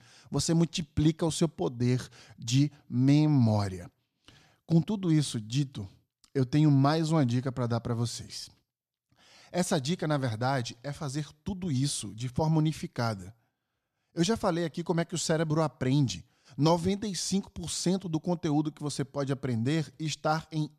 você multiplica o seu poder de memória. Com tudo isso dito, eu tenho mais uma dica para dar para vocês. Essa dica, na verdade, é fazer tudo isso de forma unificada. Eu já falei aqui como é que o cérebro aprende. 95% do conteúdo que você pode aprender está em